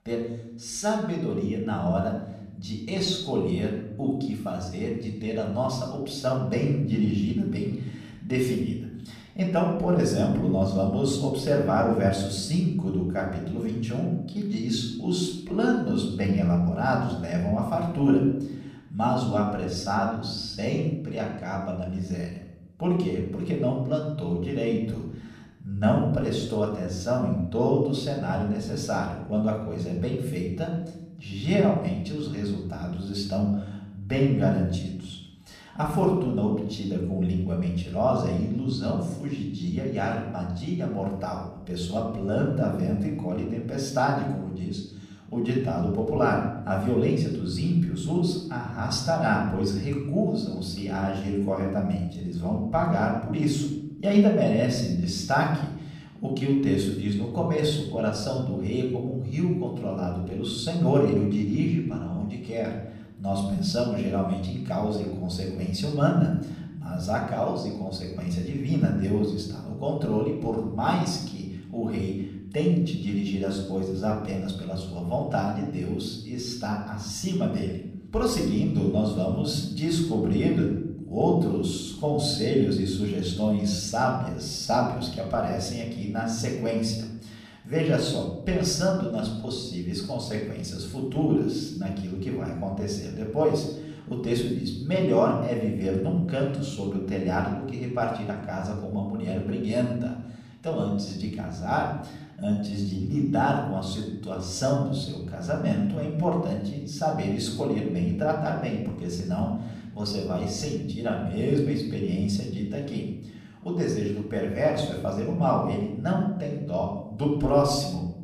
ter sabedoria na hora de escolher o que fazer, de ter a nossa opção bem dirigida, bem definida. Então, por exemplo, nós vamos observar o verso 5 do capítulo 21 que diz os planos bem elaborados levam à fartura, mas o apressado sempre acaba na miséria. Por quê? Porque não plantou direito. Não prestou atenção em todo o cenário necessário. Quando a coisa é bem feita, geralmente os resultados estão bem garantidos. A fortuna obtida com língua mentirosa é ilusão fugidia e armadilha mortal. A pessoa planta vento e colhe tempestade, como diz o ditado popular. A violência dos ímpios os arrastará, pois recusam-se a agir corretamente. Eles vão pagar por isso. E ainda merece destaque o que o texto diz no começo: o coração do rei é como um rio controlado pelo Senhor, ele o dirige para onde quer. Nós pensamos geralmente em causa e consequência humana, mas a causa e consequência divina, Deus está no controle, por mais que o rei tente dirigir as coisas apenas pela sua vontade, Deus está acima dele. Prosseguindo, nós vamos descobrir. Outros conselhos e sugestões sábias, sábios, que aparecem aqui na sequência. Veja só, pensando nas possíveis consequências futuras, naquilo que vai acontecer depois, o texto diz, melhor é viver num canto sob o telhado do que repartir a casa com uma mulher briguenta. Então, antes de casar, antes de lidar com a situação do seu casamento, é importante saber escolher bem e tratar bem, porque senão você vai sentir a mesma experiência dita aqui. O desejo do perverso é fazer o mal, ele não tem dó do próximo,